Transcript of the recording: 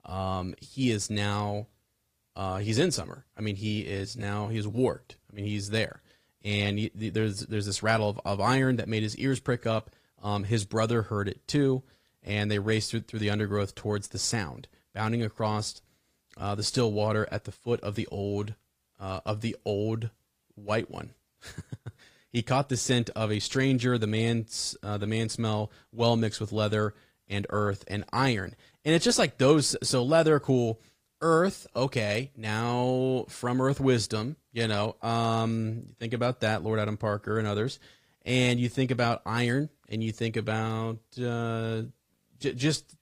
um, he is now. Uh, he's in summer. I mean, he is now. He's warped. I mean, he's there. And he, there's there's this rattle of, of iron that made his ears prick up. Um, his brother heard it too, and they raced through, through the undergrowth towards the sound, bounding across uh, the still water at the foot of the old uh, of the old white one he caught the scent of a stranger the man's uh, the man smell well mixed with leather and earth and iron and it's just like those so leather cool earth okay now from earth wisdom you know um you think about that lord adam parker and others and you think about iron and you think about uh, j- just